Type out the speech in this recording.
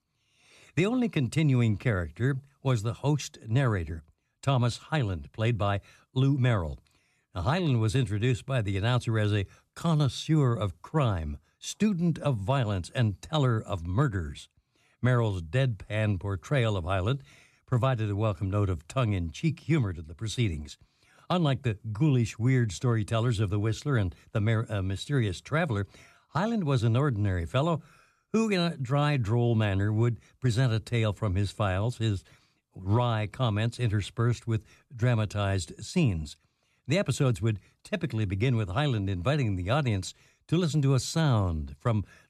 The only continuing character was the host narrator, Thomas Highland, played by Lou Merrill. Hyland was introduced by the announcer as a connoisseur of crime, student of violence, and teller of murders. Merrill's deadpan portrayal of Hyland provided a welcome note of tongue in cheek humor to the proceedings. Unlike the ghoulish, weird storytellers of The Whistler and The mer- uh, Mysterious Traveler, Hyland was an ordinary fellow who, in a dry, droll manner, would present a tale from his files, his wry comments interspersed with dramatized scenes. The episodes would typically begin with Hyland inviting the audience to listen to a sound from